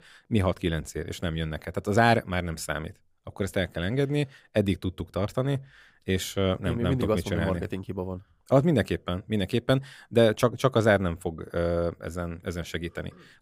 mi 6 9 ér, és nem jönnek el. Tehát az ár már nem számít. Akkor ezt el kell engedni, eddig tudtuk tartani, és nem, Én nem tudok mi mit mi csinálni. Mindig azt mondom, hogy hiba van. Ah, mindenképpen, mindenképpen, de csak, csak az ár nem fog ezen, ezen segíteni.